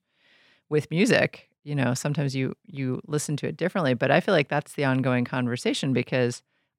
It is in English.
with music you know sometimes you you listen to it differently but i feel like that's the ongoing conversation because